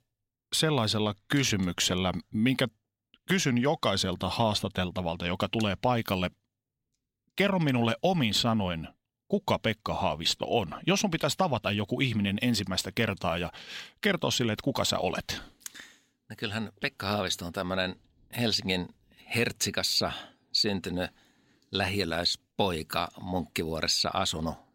sellaisella kysymyksellä, minkä kysyn jokaiselta haastateltavalta, joka tulee paikalle. Kerro minulle omin sanoin, kuka Pekka Haavisto on. Jos on pitäisi tavata joku ihminen ensimmäistä kertaa ja kertoa sille, että kuka sä olet. Ja kyllähän Pekka Haavisto on tämmöinen Helsingin hertsikassa syntynyt lähiläispoika Munkkivuoressa asunut,